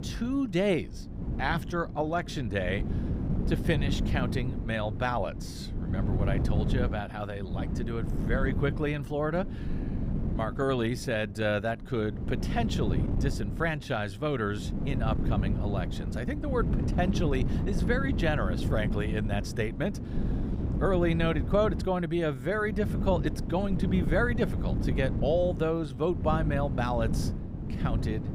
two days after election day to finish counting mail ballots remember what i told you about how they like to do it very quickly in florida mark early said uh, that could potentially disenfranchise voters in upcoming elections i think the word potentially is very generous frankly in that statement early noted quote it's going to be a very difficult it's going to be very difficult to get all those vote by mail ballots Counted